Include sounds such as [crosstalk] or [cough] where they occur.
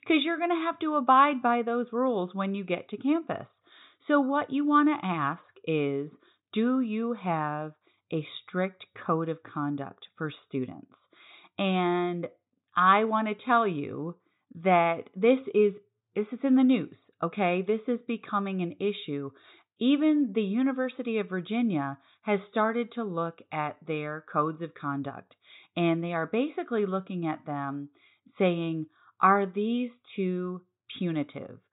[laughs] you're gonna have to abide by those rules when you get to campus. So, what you wanna ask is Do you have a strict code of conduct for students? And I wanna tell you, that this is this is in the news okay this is becoming an issue even the university of virginia has started to look at their codes of conduct and they are basically looking at them saying are these too punitive